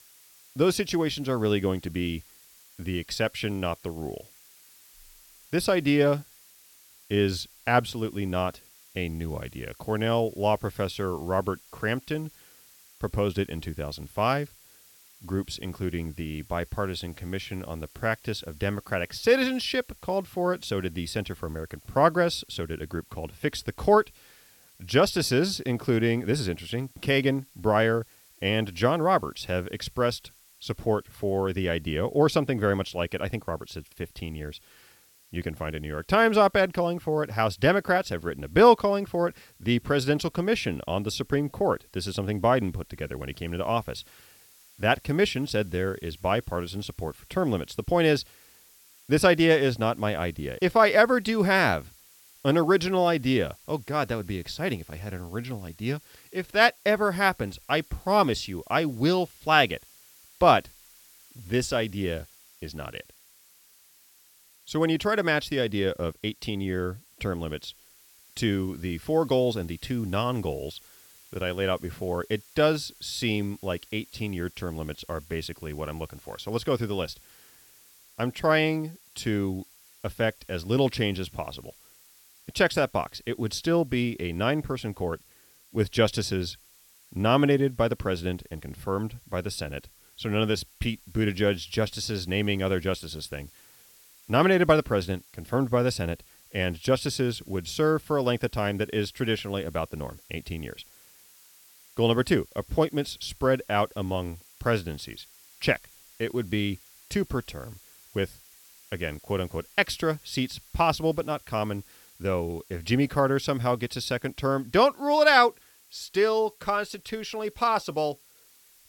those situations are really going to be the exception, not the rule. This idea is absolutely not a new idea. Cornell law professor Robert Crampton proposed it in 2005. Groups, including the Bipartisan Commission on the Practice of Democratic Citizenship, called for it. So did the Center for American Progress. So did a group called Fix the Court. Justices, including this is interesting Kagan, Breyer, and John Roberts, have expressed support for the idea or something very much like it. I think Roberts said 15 years. You can find a New York Times op ed calling for it. House Democrats have written a bill calling for it. The Presidential Commission on the Supreme Court. This is something Biden put together when he came into office. That commission said there is bipartisan support for term limits. The point is, this idea is not my idea. If I ever do have an original idea, oh God, that would be exciting if I had an original idea. If that ever happens, I promise you, I will flag it. But this idea is not it. So, when you try to match the idea of 18 year term limits to the four goals and the two non goals that I laid out before, it does seem like 18 year term limits are basically what I'm looking for. So, let's go through the list. I'm trying to affect as little change as possible. It checks that box. It would still be a nine person court with justices nominated by the president and confirmed by the Senate. So, none of this Pete judge justices naming other justices thing. Nominated by the president, confirmed by the Senate, and justices would serve for a length of time that is traditionally about the norm 18 years. Goal number two, appointments spread out among presidencies. Check. It would be two per term, with, again, quote unquote, extra seats possible but not common. Though if Jimmy Carter somehow gets a second term, don't rule it out. Still constitutionally possible.